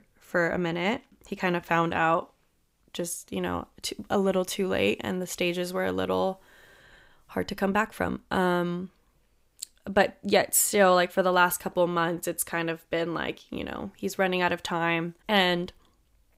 for a minute he kind of found out just you know, too, a little too late, and the stages were a little hard to come back from. Um, but yet, still, like for the last couple of months, it's kind of been like you know he's running out of time, and